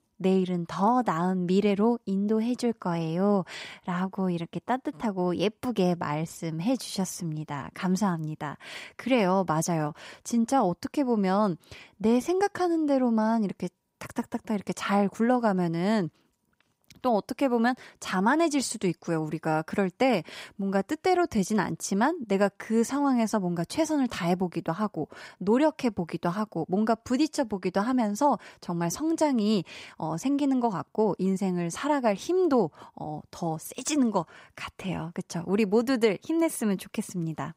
내일은 더 나은 미래로 인도해줄 거예요.라고 이렇게 따뜻하고 예쁘게 말씀해주셨습니다. 감사합니다. 그래요, 맞아요. 진짜 어떻게 보면 내 생각하는 대로만 이렇게 탁탁탁탁 이렇게 잘 굴러가면은. 또 어떻게 보면 자만해질 수도 있고요. 우리가 그럴 때 뭔가 뜻대로 되진 않지만 내가 그 상황에서 뭔가 최선을 다해 보기도 하고 노력해 보기도 하고 뭔가 부딪혀 보기도 하면서 정말 성장이 어, 생기는 것 같고 인생을 살아갈 힘도 어, 더 세지는 것 같아요. 그렇죠? 우리 모두들 힘냈으면 좋겠습니다.